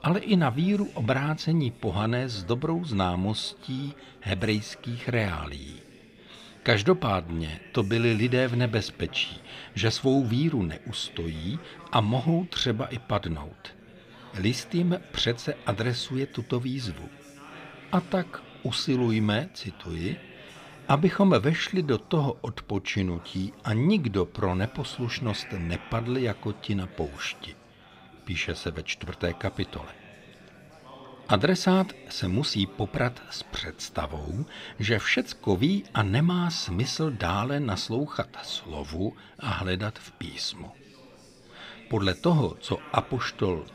ale i na víru obrácení pohané s dobrou známostí hebrejských reálií. Každopádně to byli lidé v nebezpečí, že svou víru neustojí a mohou třeba i padnout. List jim přece adresuje tuto výzvu. A tak usilujme, cituji, abychom vešli do toho odpočinutí a nikdo pro neposlušnost nepadl jako ti na poušti, píše se ve čtvrté kapitole. Adresát se musí poprat s představou, že všecko ví a nemá smysl dále naslouchat slovu a hledat v písmu. Podle toho, co apoštol